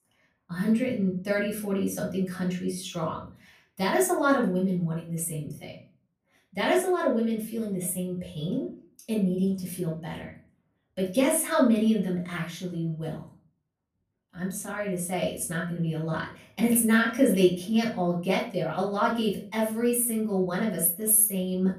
130, 40 something countries strong. That is a lot of women wanting the same thing. That is a lot of women feeling the same pain and needing to feel better. But guess how many of them actually will? I'm sorry to say, it's not going to be a lot. And it's not because they can't all get there. Allah gave every single one of us the same